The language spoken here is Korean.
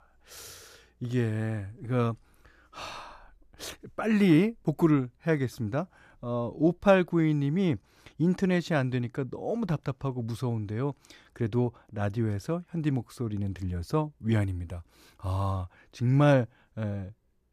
이게, 그, 빨리 복구를 해야겠습니다. 어, 5892님이 인터넷이 안 되니까 너무 답답하고 무서운데요. 그래도 라디오에서 현디 목소리는 들려서 위안입니다. 아, 정말 에,